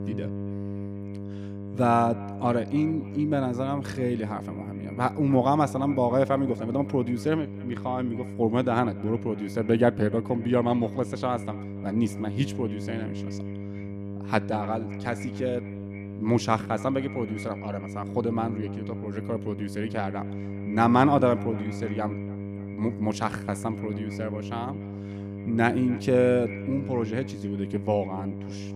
دیده. و آره این این به نظرم خیلی حرف مهمیه و اون موقع هم مثلا با آقای فهم گفتم مثلا پرودوسر میخوام میگفت قربون دهنت برو پرودوسر بگرد پیدا کن بیار من مخلصش هستم و نیست من هیچ پرودوسری نمیشناسم حداقل کسی که مشخصا بگه پرودوسرم آره مثلا خود من روی یکی تا پروژه کار پرودوسری کردم نه من آدم پرودوسری مشخصا پرودوسر باشم نه اینکه اون پروژه چیزی بوده که واقعا توش